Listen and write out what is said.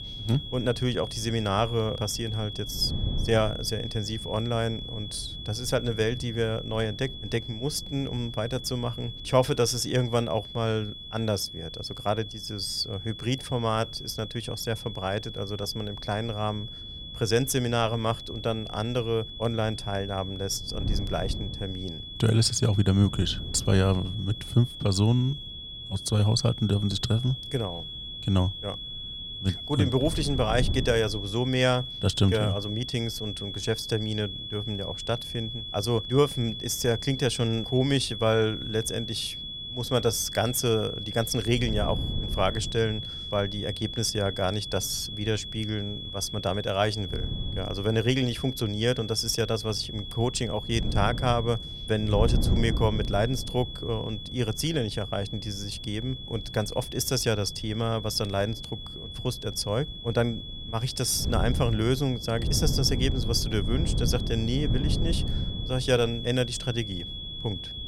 mhm. und natürlich auch die Seminare passieren halt jetzt sehr sehr intensiv online und das ist halt eine Welt, die wir neu entdeck- entdecken mussten, um weiterzumachen. Ich hoffe, dass es irgendwann auch mal anders wird. Also gerade dieses äh, Hybridformat ist natürlich auch sehr verbreitet, also dass man im kleinen Rahmen Präsenzseminare macht und dann andere online teilnahmen lässt an diesem gleichen Termin. Duell ist es ja auch wieder möglich. Zwei Jahre mit fünf Personen. Aus zwei Haushalten dürfen sich treffen. Genau. Genau. Ja. Wenn, wenn Gut, im beruflichen Bereich geht da ja sowieso mehr. Das stimmt. Der, ja. Also Meetings und, und Geschäftstermine dürfen ja auch stattfinden. Also dürfen ist ja, klingt ja schon komisch, weil letztendlich muss man das ganze, die ganzen Regeln ja auch in Frage stellen, weil die Ergebnisse ja gar nicht das widerspiegeln, was man damit erreichen will. Ja, also, wenn eine Regel nicht funktioniert, und das ist ja das, was ich im Coaching auch jeden Tag habe, wenn Leute zu mir kommen mit Leidensdruck und ihre Ziele nicht erreichen, die sie sich geben. Und ganz oft ist das ja das Thema, was dann Leidensdruck und Frust erzeugt. Und dann mache ich das eine einfache Lösung, und sage ich, ist das das Ergebnis, was du dir wünschst? Dann sagt er, nee, will ich nicht. Dann sage ich, ja, dann ändere die Strategie. Punkt.